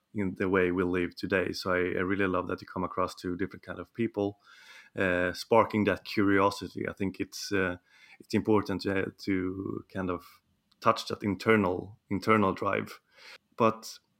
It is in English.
in the way we live today. So I, I really love that you come across two different kind of people, uh, sparking that curiosity. I think it's uh, it's important to, uh, to kind of touch that internal internal drive. But